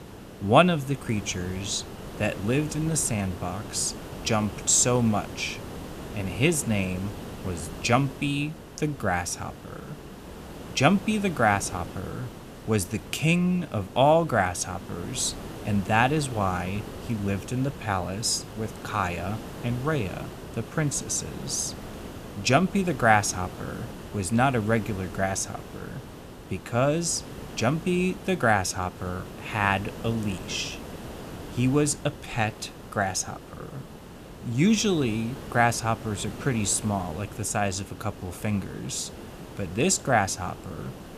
One of the creatures that lived in the sandbox jumped so much, and his name was Jumpy the Grasshopper. Jumpy the Grasshopper. Was the king of all grasshoppers, and that is why he lived in the palace with Kaya and Rhea, the princesses. Jumpy the Grasshopper was not a regular grasshopper because Jumpy the Grasshopper had a leash. He was a pet grasshopper. Usually, grasshoppers are pretty small, like the size of a couple fingers, but this grasshopper,